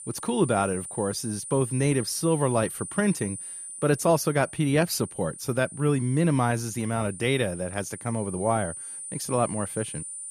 What's cool about it, of course, is it's both native Silverlight for printing, but it's also got PDF support. So that really minimizes the amount of data that has to come over the wire. Makes it a lot more efficient.